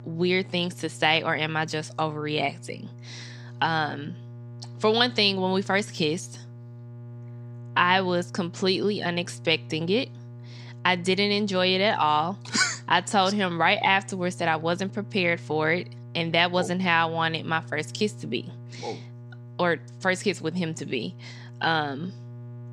weird things to say or am i just overreacting um, for one thing, when we first kissed, I was completely unexpecting it. I didn't enjoy it at all. I told him right afterwards that I wasn't prepared for it, and that wasn't Whoa. how I wanted my first kiss to be Whoa. or first kiss with him to be. Um,